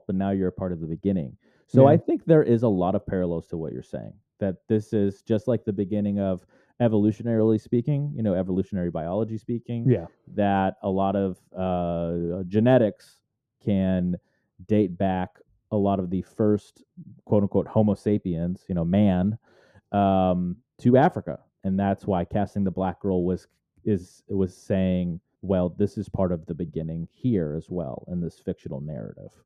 but now you're a part of the beginning. So yeah. I think there is a lot of parallels to what you're saying. That this is just like the beginning of evolutionarily speaking, you know, evolutionary biology speaking, yeah, that a lot of uh, genetics can date back a lot of the first quote unquote Homo sapiens, you know, man, um, to Africa. And that's why casting the black girl was is was saying well, this is part of the beginning here as well in this fictional narrative.